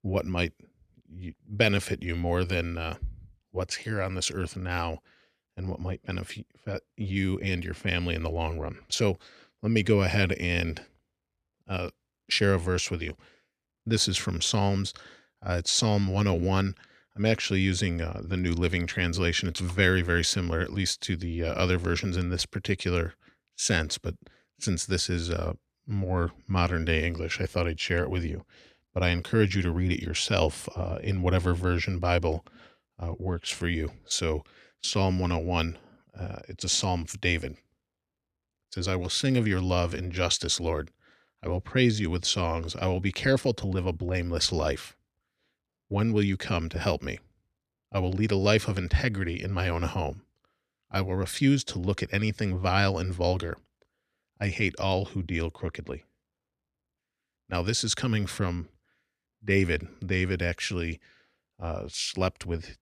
what might benefit you more than uh, what's here on this earth now and what might benefit you and your family in the long run so let me go ahead and uh, share a verse with you this is from psalms uh, it's psalm 101 i'm actually using uh, the new living translation it's very very similar at least to the uh, other versions in this particular sense but since this is uh, more modern day english i thought i'd share it with you but i encourage you to read it yourself uh, in whatever version bible uh, works for you so psalm 101 uh, it's a psalm of david it says i will sing of your love and justice lord i will praise you with songs i will be careful to live a blameless life when will you come to help me i will lead a life of integrity in my own home i will refuse to look at anything vile and vulgar i hate all who deal crookedly. now this is coming from david david actually uh, slept with